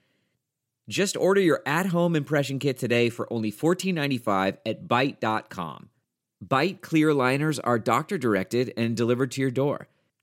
Just order your at home impression kit today for only $14.95 at bite.com. Bite clear liners are doctor directed and delivered to your door.